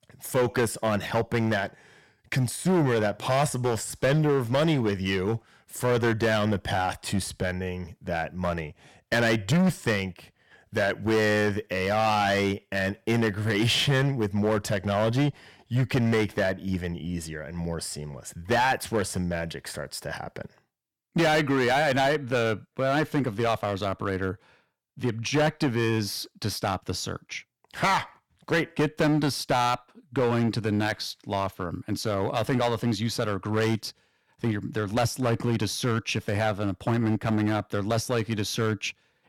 focus on helping that consumer, that possible spender of money with you further down the path to spending that money. And I do think that with AI and integration with more technology, you can make that even easier and more seamless. That's where some magic starts to happen. Yeah, I agree. I and I the when I think of the off-hours operator, the objective is to stop the search. Ha! Great. Get them to stop going to the next law firm. And so I think all the things you said are great. I think you're, they're less likely to search if they have an appointment coming up. They're less likely to search